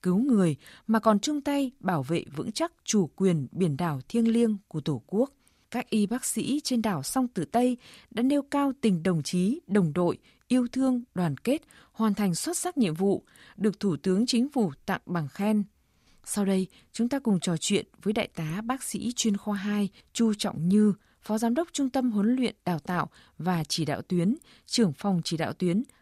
cứu người mà còn chung tay bảo vệ vững chắc chủ quyền biển đảo thiêng liêng của Tổ quốc. Các y bác sĩ trên đảo Song Tử Tây đã nêu cao tình đồng chí, đồng đội Yêu thương, đoàn kết, hoàn thành xuất sắc nhiệm vụ được thủ tướng chính phủ tặng bằng khen. Sau đây, chúng ta cùng trò chuyện với đại tá bác sĩ chuyên khoa 2 Chu Trọng Như, Phó giám đốc Trung tâm huấn luyện đào tạo và chỉ đạo tuyến, trưởng phòng chỉ đạo tuyến,